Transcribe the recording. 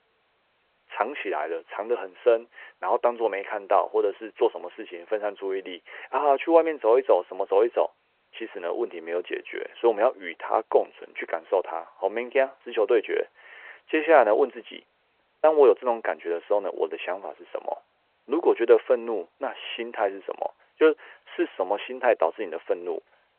藏起来了，藏得很深，然后当作没看到，或者是做什么事情分散注意力啊，去外面走一走，什么走一走。其实呢，问题没有解决，所以我们要与它共存，去感受它。好，明天直求对决。接下来呢，问自己：当我有这种感觉的时候呢，我的想法是什么？如果觉得愤怒，那心态是什么？就是什么心态导致你的愤怒